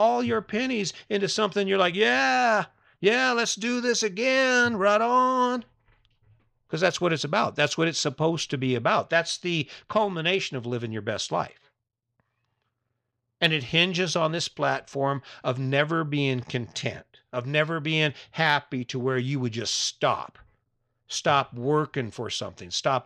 your pennies into something you're like, yeah, yeah, let's do this again, right on. Because that's what it's about. That's what it's supposed to be about. That's the culmination of living your best life. And it hinges on this platform of never being content, of never being happy to where you would just stop. Stop working for something. Stop